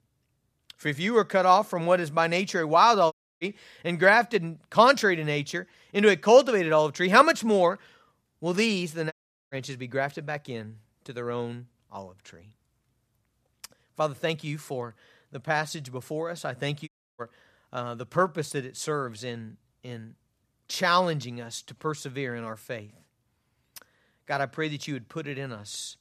For if you were cut off from what is by nature a wild olive tree and grafted contrary to nature into a cultivated olive tree, how much more will these the natural branches, be grafted back in to their own olive tree? Father, thank you for the passage before us. I thank you for uh, the purpose that it serves in, in challenging us to persevere in our faith. God, I pray that you would put it in us